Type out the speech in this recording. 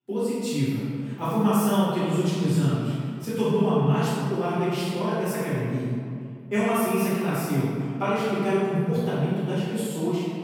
Positiva, a formação que nos últimos anos se tornou a mais popular da história dessa academia, é uma ciência que nasceu para explicar o comportamento das pessoas